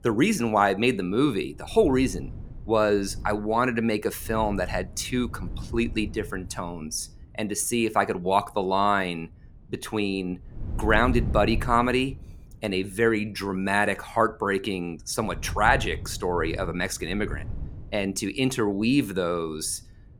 the reason why i made the movie, the whole reason, was i wanted to make a film that had two completely different tones and to see if i could walk the line between grounded buddy comedy and a very dramatic, heartbreaking, somewhat tragic story of a mexican immigrant and to interweave those